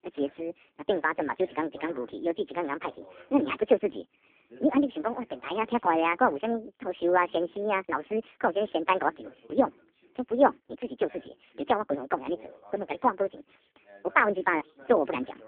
啊，截肢。啊那并发症嘛，就一,一,一天一天无去，有一天刚天派去，那你还不救自己？你按、啊、你个想讲哇，电台呀、啊、听乖的呀、啊，看有下物教授啊、先生啊、老师，看有下物先单甲我救，不用，他不用，你自己救自己，就叫我滚龙供安尼做，军龙甲你挂报警，我百分之百这我不敢讲